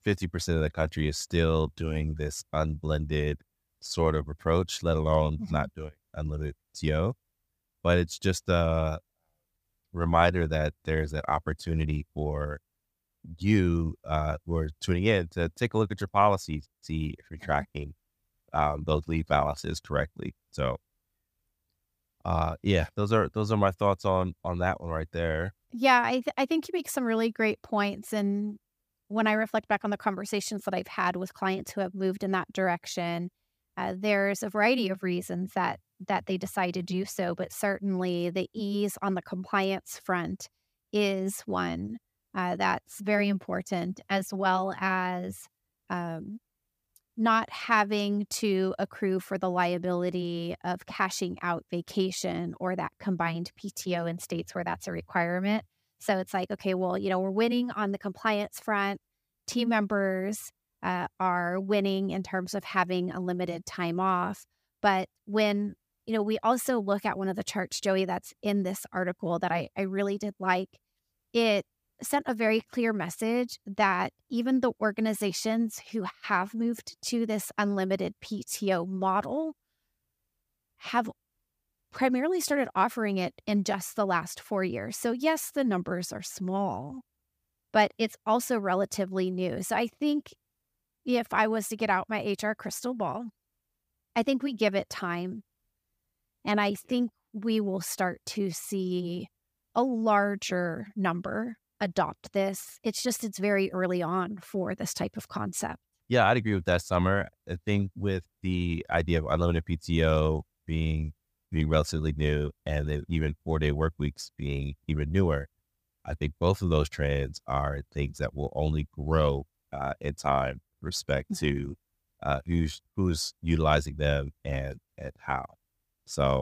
fifty uh, percent of the country is still doing this unblended sort of approach, let alone mm-hmm. not doing unlimited CO but it's just a reminder that there's an opportunity for you uh, who are tuning in to take a look at your policies to see if you're tracking um, those lead balances correctly so uh, yeah those are those are my thoughts on on that one right there yeah I, th- I think you make some really great points and when i reflect back on the conversations that i've had with clients who have moved in that direction uh, there's a variety of reasons that that they decide to do so, but certainly the ease on the compliance front is one uh, that's very important, as well as um, not having to accrue for the liability of cashing out vacation or that combined PTO in states where that's a requirement. So it's like, okay, well, you know, we're winning on the compliance front. Team members uh, are winning in terms of having a limited time off, but when you know, we also look at one of the charts, Joey, that's in this article that I, I really did like. It sent a very clear message that even the organizations who have moved to this unlimited PTO model have primarily started offering it in just the last four years. So yes, the numbers are small, but it's also relatively new. So I think if I was to get out my HR crystal ball, I think we give it time and i think we will start to see a larger number adopt this it's just it's very early on for this type of concept yeah i'd agree with that summer i think with the idea of unlimited pto being being relatively new and then even four day work weeks being even newer i think both of those trends are things that will only grow uh, in time with respect to uh, who's who's utilizing them and and how so,